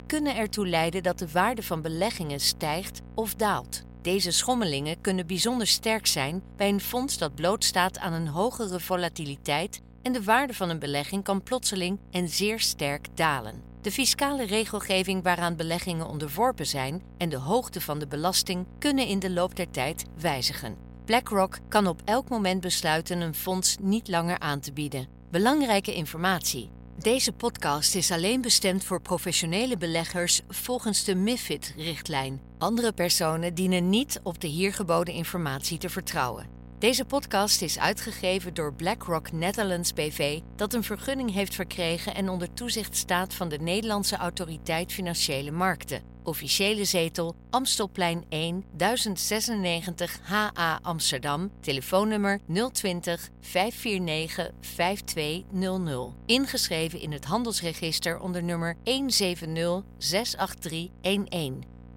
kunnen ertoe leiden dat de waarde van beleggingen stijgt of daalt. Deze schommelingen kunnen bijzonder sterk zijn bij een fonds dat blootstaat aan een hogere volatiliteit. En de waarde van een belegging kan plotseling en zeer sterk dalen. De fiscale regelgeving waaraan beleggingen onderworpen zijn en de hoogte van de belasting kunnen in de loop der tijd wijzigen. BlackRock kan op elk moment besluiten een fonds niet langer aan te bieden. Belangrijke informatie: Deze podcast is alleen bestemd voor professionele beleggers volgens de MIFID-richtlijn. Andere personen dienen niet op de hier geboden informatie te vertrouwen. Deze podcast is uitgegeven door BlackRock Netherlands BV... ...dat een vergunning heeft verkregen en onder toezicht staat... ...van de Nederlandse Autoriteit Financiële Markten. Officiële zetel Amstelplein 1, 1096 HA Amsterdam... ...telefoonnummer 020-549-5200... ...ingeschreven in het handelsregister onder nummer 170